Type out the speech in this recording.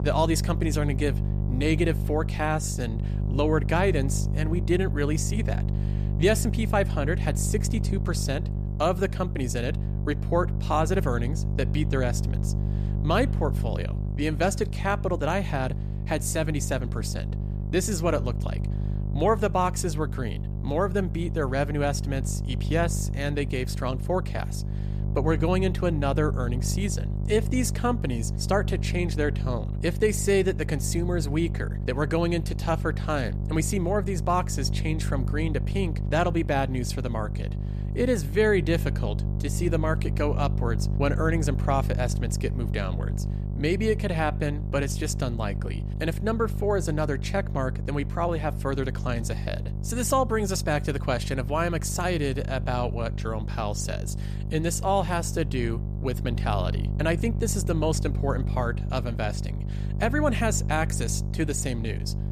that all these companies are going to give negative forecasts and lowered guidance and we didn't really see that the s&p 500 had 62% of the companies in it report positive earnings that beat their estimates. My portfolio, the invested capital that I had had 77%. This is what it looked like. More of the boxes were green. More of them beat their revenue estimates, EPS, and they gave strong forecasts. But we're going into another earnings season. If these companies start to change their tone, if they say that the consumers weaker, that we're going into tougher time, and we see more of these boxes change from green to pink, that'll be bad news for the market. It is very difficult to see the market go upwards when earnings and profit estimates get moved downwards. Maybe it could happen, but it's just unlikely. And if number four is another check mark, then we probably have further declines ahead. So, this all brings us back to the question of why I'm excited about what Jerome Powell says. And this all has to do with mentality. And I think this is the most important part of investing everyone has access to the same news.